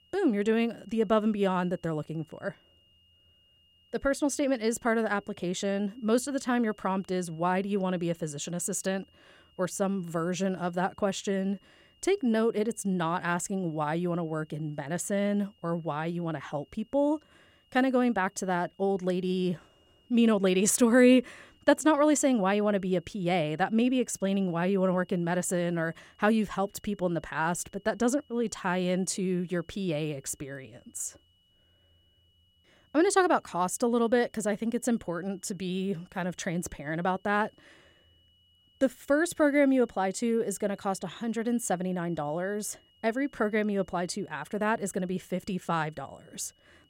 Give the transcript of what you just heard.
boom, you're doing the above and beyond that they're looking for. The personal statement is part of the application. Most of the time, your prompt is, Why do you want to be a physician assistant? or some version of that question. Take note it's not asking why you want to work in medicine or why you want to help people kind of going back to that old lady mean old lady story that's not really saying why you want to be a pa that may be explaining why you want to work in medicine or how you've helped people in the past but that doesn't really tie into your pa experience i'm going to talk about cost a little bit because i think it's important to be kind of transparent about that the first program you apply to is going to cost $179 Every program you apply to after that is gonna be $55.